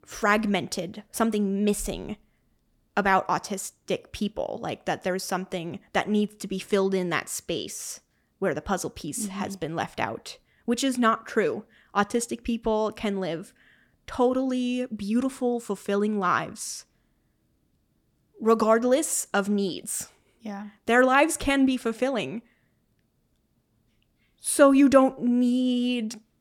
fragmented, something missing. About autistic people, like that, there's something that needs to be filled in that space where the puzzle piece mm-hmm. has been left out, which is not true. Autistic people can live totally beautiful, fulfilling lives, regardless of needs. Yeah. Their lives can be fulfilling. So you don't need